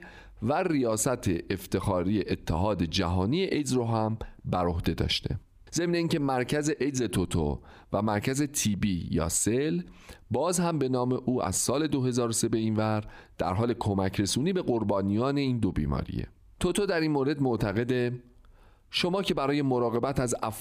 و ریاست افتخاری اتحاد جهانی ایدز رو هم بر عهده داشته ضمن که مرکز ایدز توتو و مرکز تیبی یا سل باز هم به نام او از سال 2003 به این ور در حال کمک رسونی به قربانیان این دو بیماریه توتو در این مورد معتقده شما که برای مراقبت از